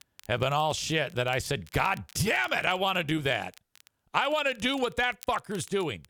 have been all shit that I said, God damn it, I want to do that. I want to do what that fucker's doing.